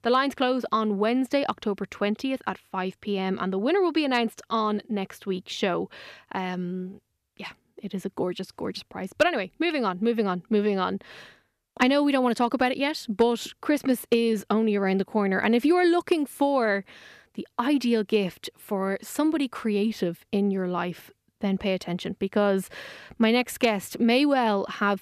the lines close on wednesday october 20th at 5pm and the winner will be announced on next week's show um yeah it is a gorgeous gorgeous prize but anyway moving on moving on moving on i know we don't want to talk about it yet but christmas is only around the corner and if you are looking for the ideal gift for somebody creative in your life then pay attention because my next guest may well